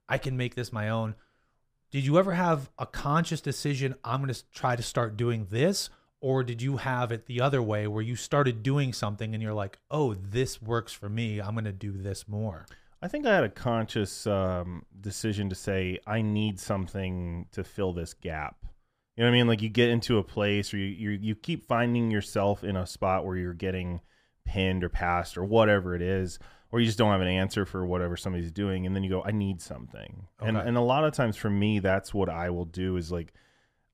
"I can make this my own"? Did you ever have a conscious decision, "I'm gonna try to start doing this," or did you have it the other way, where you started doing something and you're like, "Oh, this works for me. I'm gonna do this more"? I think I had a conscious um, decision to say, "I need something to fill this gap." You know what I mean? Like you get into a place or you, you you keep finding yourself in a spot where you're getting pinned or passed or whatever it is, or you just don't have an answer for whatever somebody's doing and then you go, I need something. Okay. And, and a lot of times for me, that's what I will do is like